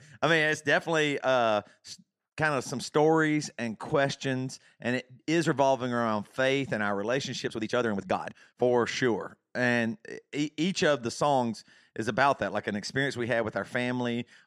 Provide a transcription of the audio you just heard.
I mean, it's definitely. Uh, Kind of some stories and questions, and it is revolving around faith and our relationships with each other and with God, for sure. And e- each of the songs is about that, like an experience we had with our family